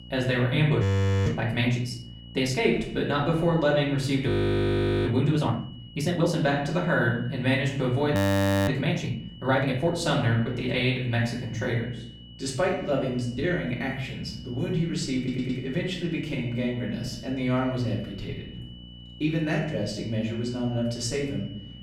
as they were ambushed by Comanches. They escaped, but not before Loving received a wound to his arm. He sent Wilson back to the herd and managed to avoid the Comanche, arriving at Fort Sumner with the aid of Mexican traders. Despite Loving's daring actions, the wound he received eventually became gangrenous and the arm was amputated. Even that drastic measure was not enough to save him,